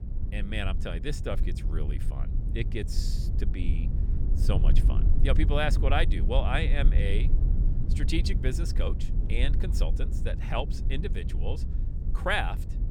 And man, I'm telling you, this stuff gets really fun. It gets to be so much fun. You know, people ask what I do. Well, I am a Strategic business coach and consultants that helps individuals craft